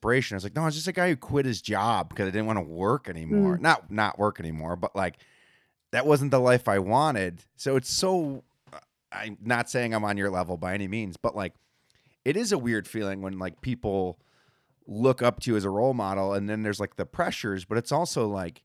i was like no it's just a guy who quit his job because i didn't want to work anymore mm-hmm. not not work anymore but like that wasn't the life i wanted so it's so i'm not saying i'm on your level by any means but like it is a weird feeling when like people look up to you as a role model and then there's like the pressures but it's also like